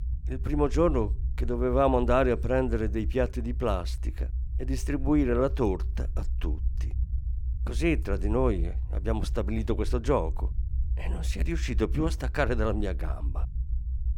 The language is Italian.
Il primo giorno che dovevamo andare a prendere dei piatti di plastica... E distribuire la torta a tutti. Così tra di noi abbiamo stabilito questo gioco e non si è riuscito più a staccare dalla mia gamba.